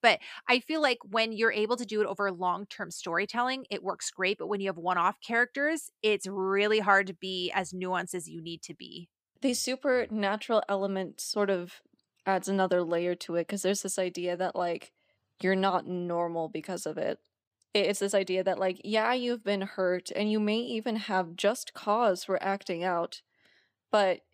But I feel like when you're able to do it over long term storytelling, it works great. But when you have one off characters, it's really hard to be as nuanced as you need to be. The supernatural element sort of adds another layer to it because there's this idea that like you're not normal because of it it's this idea that like yeah you've been hurt and you may even have just cause for acting out but